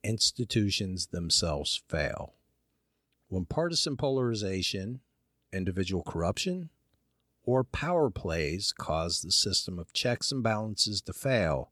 institutions themselves fail. When partisan polarization, individual corruption, or power plays cause the system of checks and balances to fail,